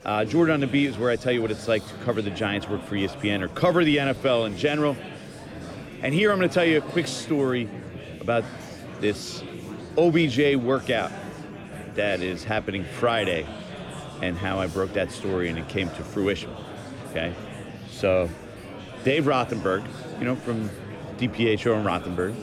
uh, jordan on the beat is where i tell you what it's like to cover the giants work for espn or cover the nfl in general and here i'm going to tell you a quick story about this obj workout that is happening friday and how i broke that story and it came to fruition Okay, so Dave Rothenberg, you know from DPHO in Rothenberg,